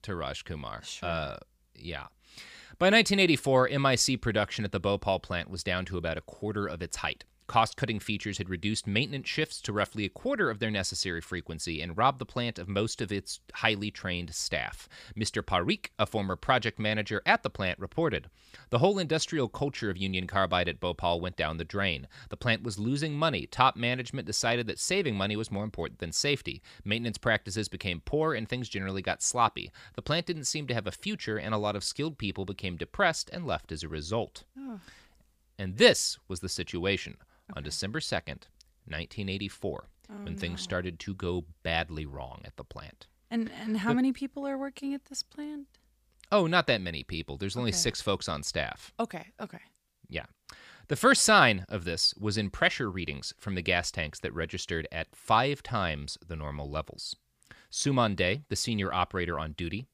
to Raj Kumar. Sure. Uh, yeah. By 1984, MIC production at the Bhopal plant was down to about a quarter of its height. Cost cutting features had reduced maintenance shifts to roughly a quarter of their necessary frequency and robbed the plant of most of its highly trained staff. Mr. Parikh, a former project manager at the plant, reported The whole industrial culture of Union Carbide at Bhopal went down the drain. The plant was losing money. Top management decided that saving money was more important than safety. Maintenance practices became poor and things generally got sloppy. The plant didn't seem to have a future, and a lot of skilled people became depressed and left as a result. Oh. And this was the situation. Okay. On December 2nd, 1984, oh, when no. things started to go badly wrong at the plant. And, and how but, many people are working at this plant? Oh, not that many people. There's okay. only six folks on staff. Okay, okay. Yeah. The first sign of this was in pressure readings from the gas tanks that registered at five times the normal levels. Suman Day, the senior operator on duty,